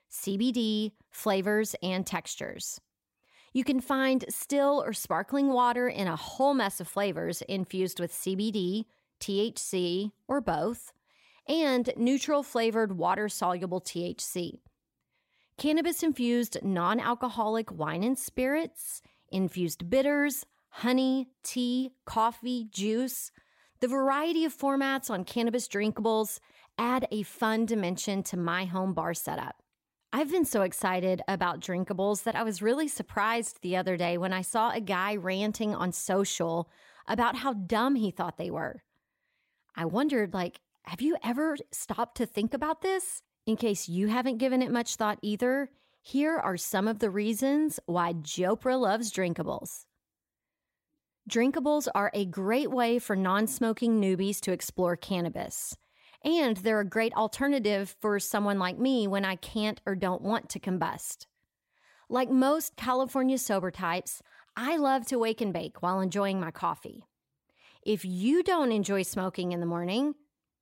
CBD, flavors, and textures. You can find still or sparkling water in a whole mess of flavors infused with CBD, THC, or both, and neutral flavored water soluble THC. Cannabis infused non alcoholic wine and spirits, infused bitters, honey, tea, coffee, juice, the variety of formats on cannabis drinkables add a fun dimension to my home bar setup. I've been so excited about drinkables that I was really surprised the other day when I saw a guy ranting on social about how dumb he thought they were. I wondered, like, have you ever stopped to think about this? In case you haven't given it much thought either, here are some of the reasons why Jopra loves drinkables. Drinkables are a great way for non smoking newbies to explore cannabis. And they're a great alternative for someone like me when I can't or don't want to combust. Like most California sober types, I love to wake and bake while enjoying my coffee. If you don't enjoy smoking in the morning,